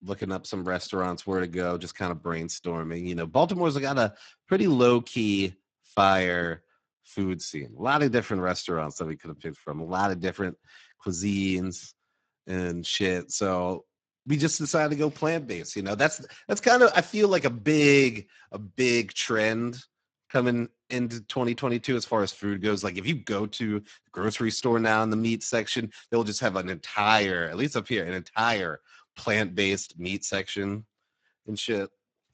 looking up some restaurants where to go, just kind of brainstorming. You know, Baltimore's got a pretty low-key fire Food scene, a lot of different restaurants that we could have picked from, a lot of different cuisines and shit. So we just decided to go plant based, you know. That's that's kind of, I feel like a big, a big trend coming into 2022 as far as food goes. Like if you go to the grocery store now in the meat section, they'll just have an entire, at least up here, an entire plant based meat section and shit